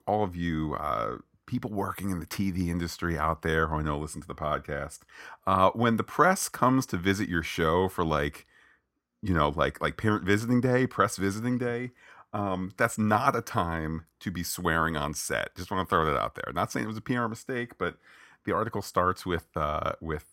all of you uh, people working in the TV industry out there who I know listen to the podcast. Uh, when the press comes to visit your show for like, you know, like, like parent visiting day, press visiting day, um, that's not a time to be swearing on set. Just want to throw that out there. Not saying it was a PR mistake, but. The article starts with uh, with uh,